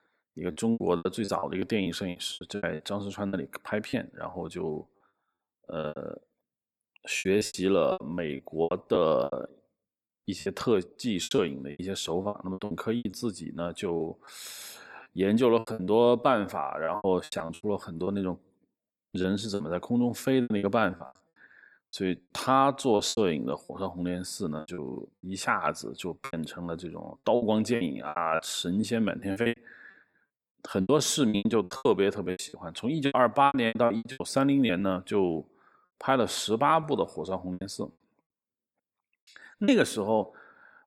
一个中国的最早的一个电影摄影师，在张石川那里拍片，然后就呃学习了美国的。一些特技摄影的一些手法，那么董珂毅自己呢，就研究了很多办法，然后想出了很多那种人是怎么在空中飞的那个办法，所以他做摄影的《火烧红莲寺》呢，就一下子就变成了这种刀光剑影啊，神仙满天飞，很多市民就特别特别喜欢。从1928年到1930年呢，就拍了18部的《火烧红莲寺》。那个时候